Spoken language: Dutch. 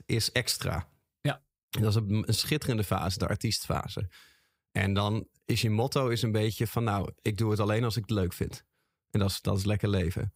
is extra. Ja. En dat is een schitterende fase, de artiestfase. En dan is je motto een beetje van nou, ik doe het alleen als ik het leuk vind. En dat is, dat is lekker leven.